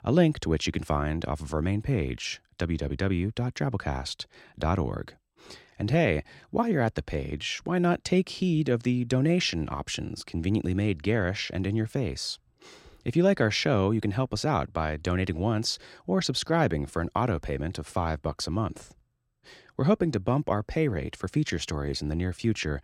a link to which you can find off of our main page, www.drabblecast.org. And hey, while you're at the page, why not take heed of the donation options conveniently made garish and in your face? If you like our show, you can help us out by donating once or subscribing for an auto payment of five bucks a month. We're hoping to bump our pay rate for feature stories in the near future,